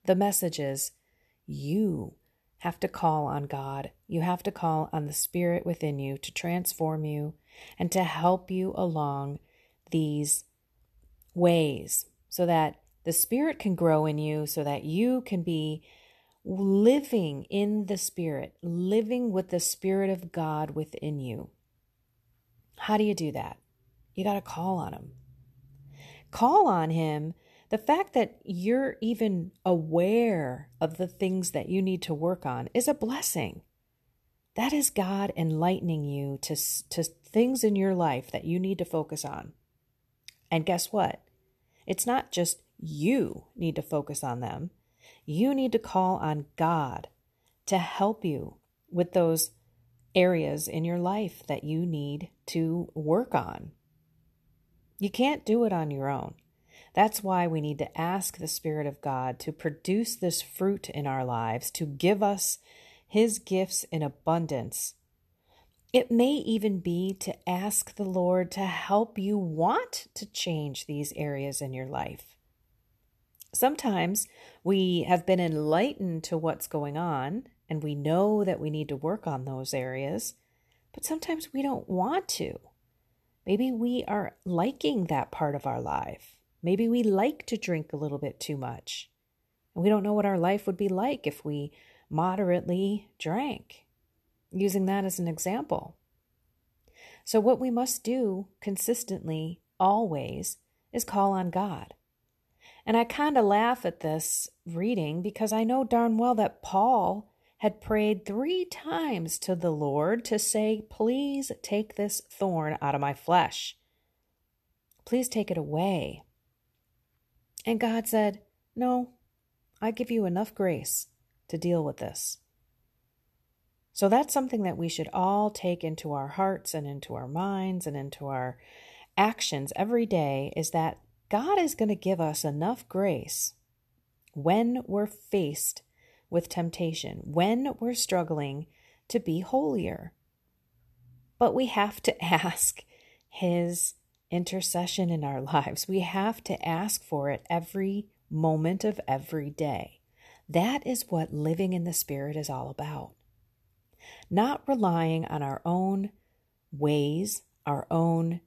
the message is you have to call on God. You have to call on the Spirit within you to transform you and to help you along these ways so that the Spirit can grow in you, so that you can be living in the Spirit, living with the Spirit of God within you. How do you do that? You got to call on Him. Call on Him. The fact that you're even aware of the things that you need to work on is a blessing. That is God enlightening you to, to things in your life that you need to focus on. And guess what? It's not just you need to focus on them. You need to call on God to help you with those areas in your life that you need to work on. You can't do it on your own. That's why we need to ask the Spirit of God to produce this fruit in our lives, to give us His gifts in abundance. It may even be to ask the Lord to help you want to change these areas in your life. Sometimes we have been enlightened to what's going on, and we know that we need to work on those areas, but sometimes we don't want to. Maybe we are liking that part of our life maybe we like to drink a little bit too much and we don't know what our life would be like if we moderately drank I'm using that as an example so what we must do consistently always is call on god and i kind of laugh at this reading because i know darn well that paul had prayed 3 times to the lord to say please take this thorn out of my flesh please take it away and God said, No, I give you enough grace to deal with this. So that's something that we should all take into our hearts and into our minds and into our actions every day is that God is going to give us enough grace when we're faced with temptation, when we're struggling to be holier. But we have to ask His. Intercession in our lives. We have to ask for it every moment of every day. That is what living in the Spirit is all about. Not relying on our own ways, our own